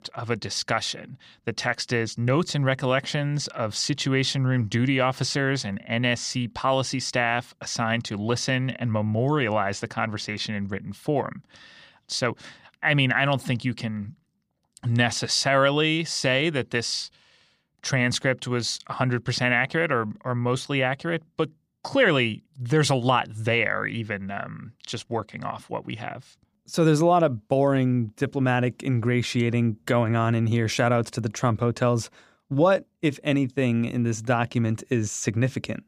of a discussion the text is notes and recollections of situation room duty officers and nsc policy staff assigned to listen and memorialize the conversation in written form so i mean i don't think you can necessarily say that this transcript was 100% accurate or, or mostly accurate but clearly there's a lot there even um, just working off what we have so there's a lot of boring diplomatic ingratiating going on in here. Shout outs to the Trump hotels. What if anything in this document is significant?